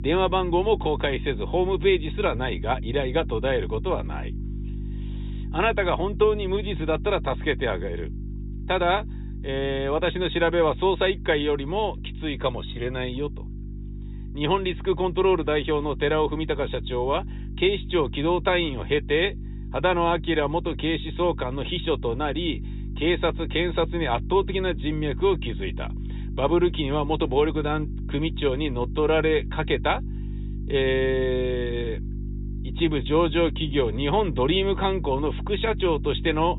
電話番号も公開せず、ホームページすらないが、依頼が途絶えることはない。あなたが本当に無実だったら助けてあげる。ただ、えー、私の調べは捜査一回よりもきついかもしれないよと。日本リスクコントロール代表の寺尾文孝社長は、警視庁機動隊員を経て、肌野明は元警視総監の秘書となり、警察、検察に圧倒的な人脈を築いた。バブル金は元暴力団組長に乗っ取られかけた、えー、一部上場企業、日本ドリーム観光の副社長としての